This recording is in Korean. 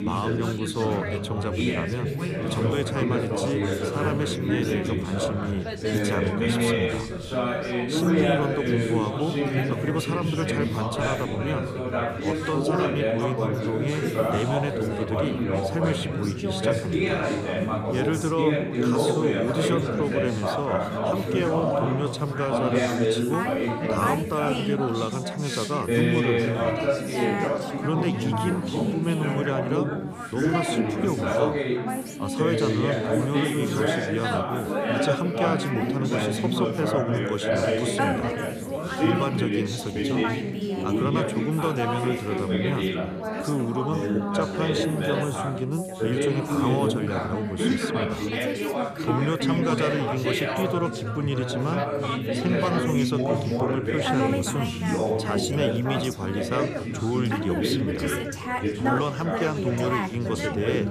마음 연구소 애청자 분이라면 정도의 차이만 있지 사람의 심리에 대해서 관심이 있지 않을까 싶습니다. 심리 이론도 공부하고 그리고 사람들을 잘 관찰하다 보면 어떤 사람이 보인 행동에 내면의 동기들이 살며시 보이기 시작합니다. 예를 들어 가수 오디션 프로그램에서 함께 온 동료 참가자를 물리치고 다음 단계로 올라간 참여자가 눈물을 흘립니다. 그런데 이긴 기쁨의 눈물이 아니라 너무나 슬프게 옵니다. 아, 사회자는 동료를 이긴 것이 미안하고 이제 함께 하지 못하는 것이 섭섭해서 우는 것이냐고 묻습니다. 일반적인 해석이죠. 아, 그러나 조금 더 내면을 들여다보면 그 울음은 복잡한 심경을 숨기는 일종의 방어 전략이라고 볼수 있습니다. 동료 참가자를 이긴 것이 뛰도록 기쁜 일이지만 생방송에서 그 기쁨을 표시하는 것은 자신의 이미지 관리상 좋을 일이 없습니다. 물론, 함께한 동료를 이긴 것에 대해